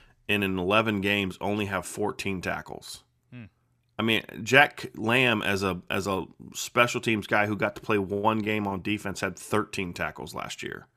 and in 11 games only have 14 tackles. I mean, Jack Lamb as a as a special teams guy who got to play one game on defense had 13 tackles last year.